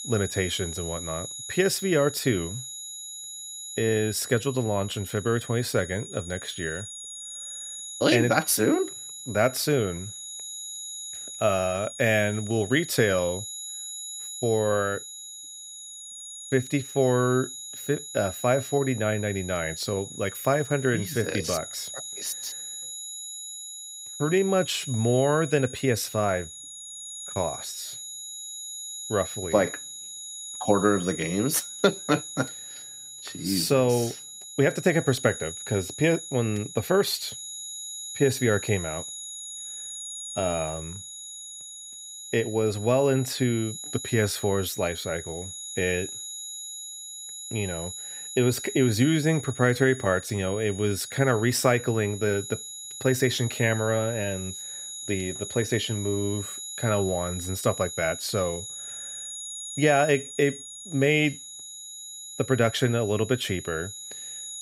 limitations and whatnot. PSVR two is scheduled to launch in february 22nd of next year really? and that it, soon that soon uh and will retail for 54 uh, 54999 so like 550 bucks pretty much more than a ps5 costs roughly like quarter of the games Jesus. So we have to take a perspective because P- when the first PSVR came out um it was well into the PS4's life cycle it you know it was it was using proprietary parts you know it was kind of recycling the, the PlayStation camera and the the PlayStation Move kind of ones and stuff like that so yeah it, it made the production a little bit cheaper